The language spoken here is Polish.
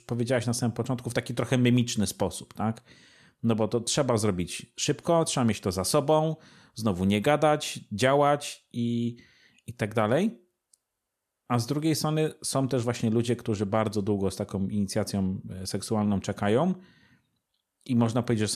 powiedziałeś na samym początku, w taki trochę mimiczny sposób, tak? No bo to trzeba zrobić szybko, trzeba mieć to za sobą znowu nie gadać, działać i, i tak dalej. A z drugiej strony są też właśnie ludzie, którzy bardzo długo z taką inicjacją seksualną czekają i można powiedzieć, że